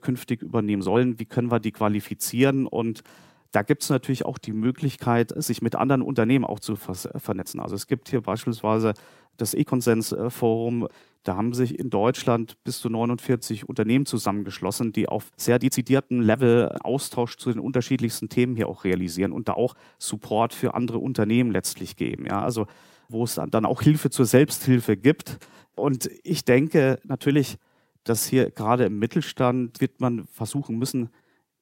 künftig übernehmen sollen? Wie können wir die qualifizieren? Und da gibt es natürlich auch die Möglichkeit, sich mit anderen Unternehmen auch zu ver- vernetzen. Also es gibt hier beispielsweise das e-Konsens-Forum. Da haben sich in Deutschland bis zu 49 Unternehmen zusammengeschlossen, die auf sehr dezidierten Level Austausch zu den unterschiedlichsten Themen hier auch realisieren und da auch Support für andere Unternehmen letztlich geben. Ja, also, wo es dann auch Hilfe zur Selbsthilfe gibt. Und ich denke natürlich, dass hier gerade im Mittelstand wird man versuchen müssen,